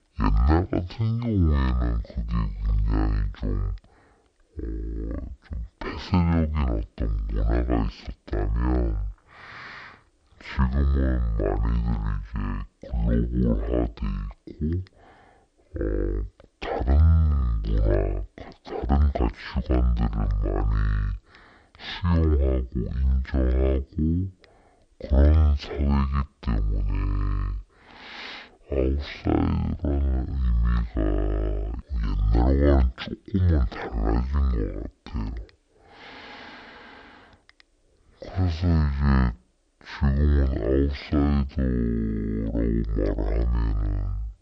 옛날 같은 경우에는 그게 굉장히 좀. 어좀 폐쇄적인 어떤 문화가 있었다면 지금은 많이들 이제 글로벌화돼 있고 어 다른 문화, 다른 가치관들을 많이 수용하고 인정하고 그런 사회이기 때문에 아웃사이더라는 의미가 옛날과는 조금은 달라진 것 같아요. 그래서 이제 지금은 아웃사이더라고 말을 하면은